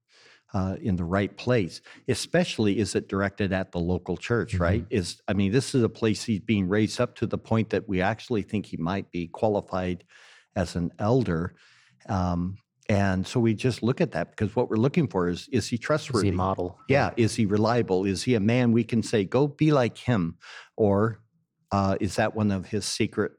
uh, in the right place especially is it directed at the local church mm-hmm. right is i mean this is a place he's being raised up to the point that we actually think he might be qualified as an elder um, and so we just look at that because what we're looking for is—is is he trustworthy? He model. Yeah. yeah. Is he reliable? Is he a man we can say go be like him, or uh, is that one of his secret